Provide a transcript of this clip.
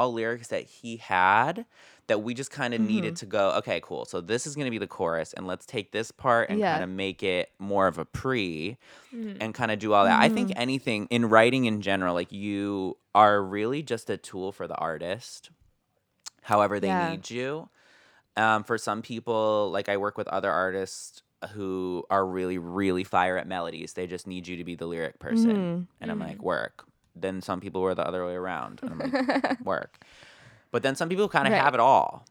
lyrics that he had. That we just kind of mm-hmm. needed to go, okay, cool. So this is gonna be the chorus, and let's take this part and yeah. kind of make it more of a pre mm-hmm. and kind of do all that. Mm-hmm. I think anything in writing in general, like you are really just a tool for the artist, however they yeah. need you. Um, for some people, like I work with other artists who are really, really fire at melodies, they just need you to be the lyric person. Mm-hmm. And mm-hmm. I'm like, work. Then some people were the other way around, and I'm like, work. But then some people kind of right. have it all.